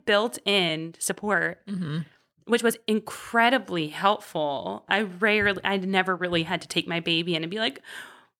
built in support, Mm -hmm. which was incredibly helpful. I rarely, I never really had to take my baby in and be like,